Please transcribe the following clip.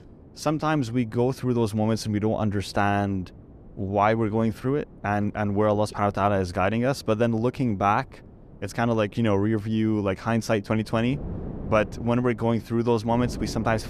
sometimes we go through those moments and we don't understand why we're going through it and, and where Allah is guiding us. But then looking back, it's kind of like, you know, review like hindsight 2020. But when we're going through those moments, we sometimes